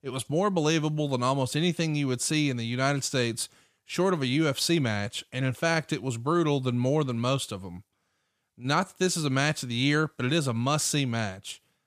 It was more believable than almost anything you would see in the United States short of a UFC match, and in fact, it was brutal than more than most of them. Not that this is a match of the year, but it is a must see match.